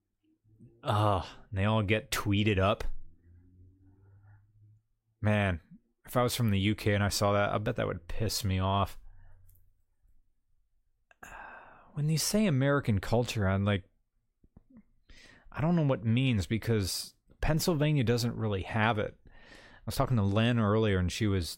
Oh, they all get tweeted up. Man, if I was from the UK and I saw that, I bet that would piss me off. Uh, when they say American culture, I'm like, I don't know what it means because Pennsylvania doesn't really have it. I was talking to Lynn earlier, and she was